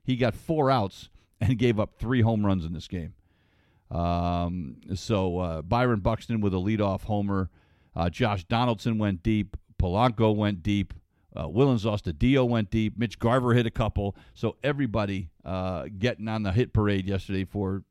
He got four outs and gave up three home runs in this game. Um, so uh, Byron Buxton with a leadoff homer. Uh, Josh Donaldson went deep. Polanco went deep. Uh, Willens lost the deal. Went deep. Mitch Garver hit a couple. So everybody uh, getting on the hit parade yesterday for